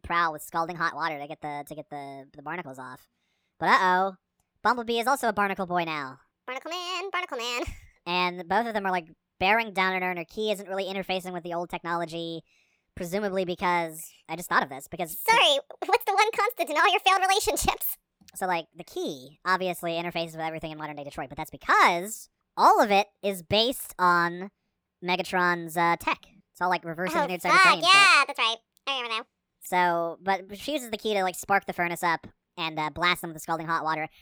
prowl with scalding hot water to get the to get the the barnacles off. But uh oh. Bumblebee is also a barnacle boy now. Barnacle man, barnacle man. And both of them are like bearing down on her and her key isn't really interfacing with the old technology, presumably because I just thought of this because Sorry, he- what's the one constant in all your failed relationships? So, like, the key obviously interfaces with everything in modern-day Detroit, but that's because all of it is based on Megatron's uh, tech. It's all, like, reverse-engineered. Oh, engineered fuck. Yeah, shit. that's right. I remember right now. So, but she uses the key to, like, spark the furnace up and uh, blast them with the scalding hot water